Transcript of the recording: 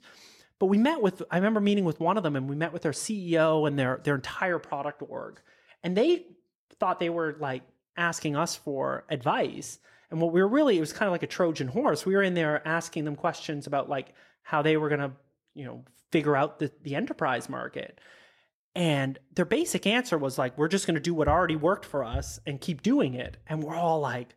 but we met with i remember meeting with one of them and we met with their ceo and their their entire product org and they thought they were like asking us for advice and what we were really it was kind of like a trojan horse we were in there asking them questions about like how they were going to you know figure out the, the enterprise market and their basic answer was like, we're just going to do what already worked for us and keep doing it. And we're all like,